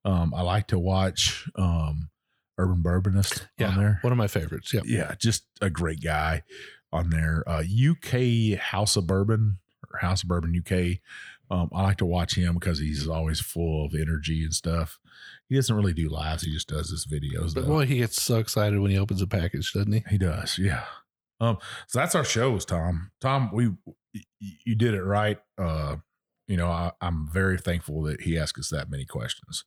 Um, I like to watch um urban bourbonist yeah, on there. One of my favorites. Yeah. Yeah. Just a great guy on there. Uh UK house of bourbon or house of bourbon UK. Um, I like to watch him because he's always full of energy and stuff. He doesn't really do lives. He just does his videos. Though. But, well, he gets so excited when he opens a package, doesn't he? He does. Yeah. Um, so that's our shows, Tom, Tom, we, you did it right. Uh, you know, I, I'm very thankful that he asked us that many questions.